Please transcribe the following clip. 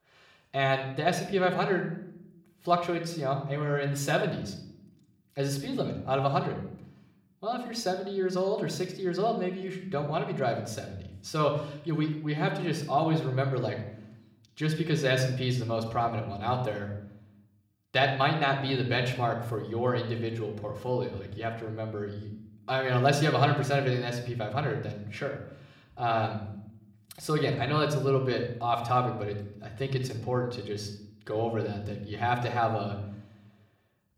And the S&P 500 fluctuates, you know, anywhere in the 70s as a speed limit out of 100. Well, if you're 70 years old or 60 years old, maybe you don't want to be driving 70. So you know, we we have to just always remember, like, just because the S and P is the most prominent one out there, that might not be the benchmark for your individual portfolio. Like, you have to remember, you, I mean, unless you have 100% of it in the S and P 500, then sure. Um, so again, I know that's a little bit off topic, but it, I think it's important to just go over that that you have to have a